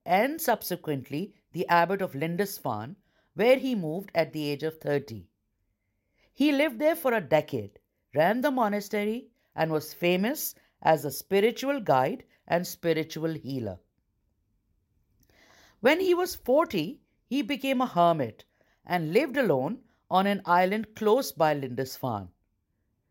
and subsequently the abbot of Lindisfarne, where he moved at the age of 30. He lived there for a decade, ran the monastery, and was famous as a spiritual guide and spiritual healer. When he was 40, he became a hermit and lived alone on an island close by Lindisfarne.